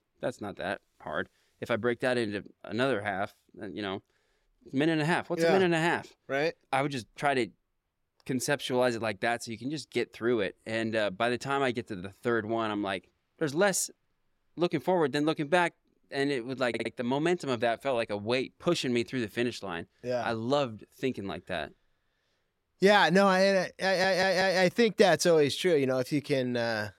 that's not that hard if i break that into another half you know Minute and a half. What's well, yeah. a minute and a half? Right. I would just try to conceptualize it like that, so you can just get through it. And uh, by the time I get to the third one, I'm like, there's less looking forward than looking back. And it would like the momentum of that felt like a weight pushing me through the finish line. Yeah, I loved thinking like that. Yeah, no, I I think that's always true. You know, if you can,